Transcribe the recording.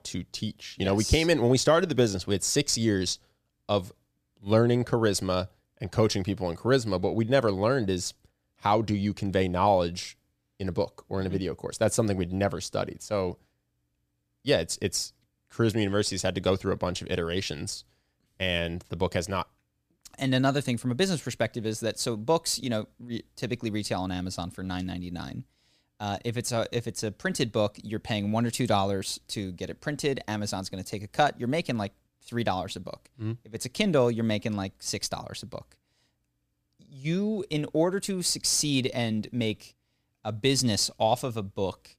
to teach. You yes. know, we came in when we started the business. We had six years of learning charisma and coaching people in charisma. But what we'd never learned is how do you convey knowledge in a book or in a mm-hmm. video course? That's something we'd never studied. So, yeah, it's it's. Charisma University has had to go through a bunch of iterations, and the book has not. And another thing from a business perspective is that, so books, you know, re- typically retail on Amazon for $9.99. Uh, if, it's a, if it's a printed book, you're paying $1 or $2 to get it printed. Amazon's going to take a cut. You're making like $3 a book. Mm-hmm. If it's a Kindle, you're making like $6 a book. You, in order to succeed and make a business off of a book,